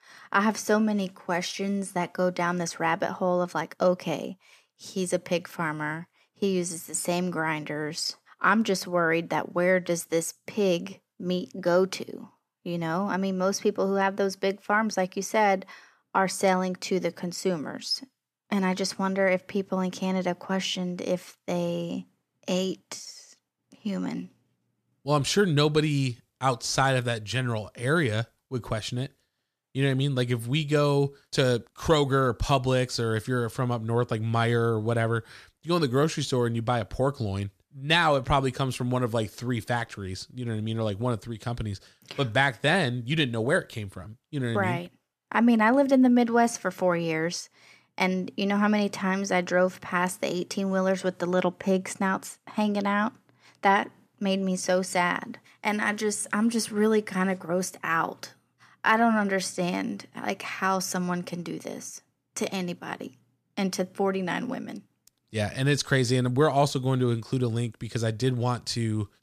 I have so many questions that go down this rabbit hole of like, okay, he's a pig farmer, he uses the same grinders. I'm just worried that where does this pig meat go to? You know, I mean, most people who have those big farms, like you said, are selling to the consumers. And I just wonder if people in Canada questioned if they ate human. Well, I'm sure nobody outside of that general area would question it. You know what I mean? Like if we go to Kroger or Publix, or if you're from up north, like Meyer or whatever, you go in the grocery store and you buy a pork loin. Now it probably comes from one of like three factories, you know what I mean, or like one of three companies. But back then you didn't know where it came from. You know what right. I mean? Right. I mean, I lived in the Midwest for four years and you know how many times I drove past the eighteen wheelers with the little pig snouts hanging out? That made me so sad. And I just I'm just really kind of grossed out. I don't understand like how someone can do this to anybody and to forty nine women. Yeah, and it's crazy and we're also going to include a link because I did want to,